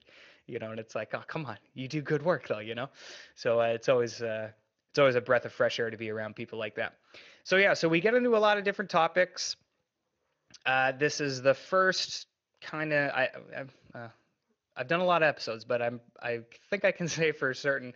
you know, and it's like, Oh, come on, you do good work, though, you know. So uh, it's always, uh, it's always a breath of fresh air to be around people like that. So yeah, so we get into a lot of different topics. Uh, this is the first kind of i, I uh, I've done a lot of episodes, but I'm I think I can say for certain